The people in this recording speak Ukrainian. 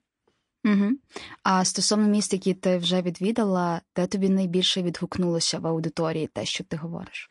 Угу. А стосовно міст, які ти вже відвідала, де тобі найбільше відгукнулося в аудиторії те, що ти говориш?